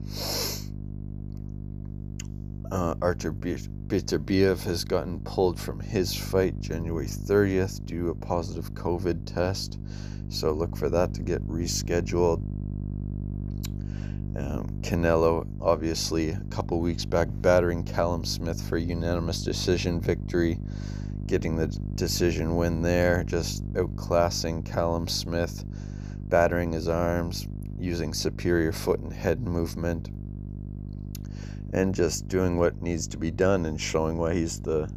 Uh, Archer Bitterbiev has gotten pulled from his fight January 30th due to a positive COVID test. So look for that to get rescheduled. Um, Canelo, obviously, a couple weeks back, battering Callum Smith for a unanimous decision victory. Getting the decision win there, just outclassing Callum Smith, battering his arms, using superior foot and head movement. And just doing what needs to be done and showing why he's the,